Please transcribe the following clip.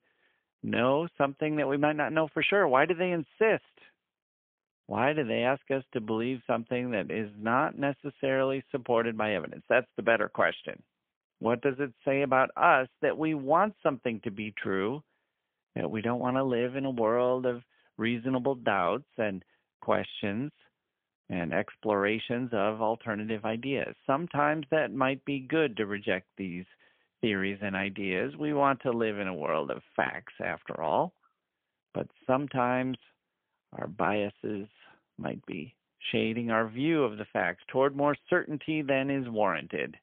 know something that we might not know for sure? Why do they insist?" Why do they ask us to believe something that is not necessarily supported by evidence? That's the better question. What does it say about us that we want something to be true, that we don't want to live in a world of reasonable doubts and questions and explorations of alternative ideas? Sometimes that might be good to reject these theories and ideas. We want to live in a world of facts after all, but sometimes. Our biases might be shading our view of the facts toward more certainty than is warranted.